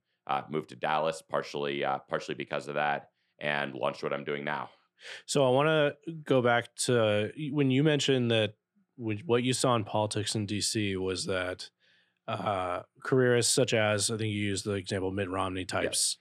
uh, moved to Dallas partially uh, partially because of that and launched what I'm doing now so I want to go back to when you mentioned that what you saw in politics in DC was that, uh, careerists such as i think you used the example of mitt romney types